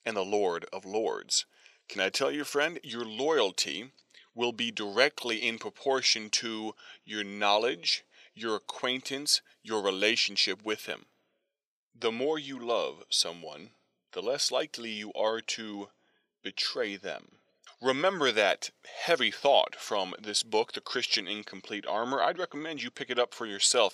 and the lord of lords can i tell your friend your loyalty will be directly in proportion to your knowledge your acquaintance, your relationship with him. The more you love someone, the less likely you are to betray them. Remember that heavy thought from this book, The Christian Incomplete Armor? I'd recommend you pick it up for yourself.